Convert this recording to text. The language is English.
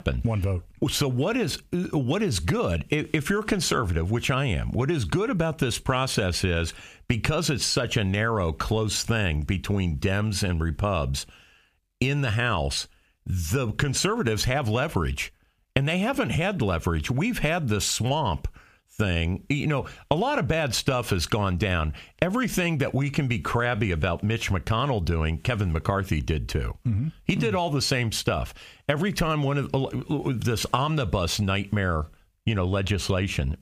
One vote. So, what is, what is good, if you're a conservative, which I am, what is good about this process is because it's such a narrow, close thing between Dems and Repubs in the House, the conservatives have leverage. And they haven't had leverage. We've had the swamp thing. You know, a lot of bad stuff has gone down everything that we can be crabby about Mitch McConnell doing Kevin McCarthy did too mm-hmm. he did mm-hmm. all the same stuff every time one of this omnibus nightmare you know legislation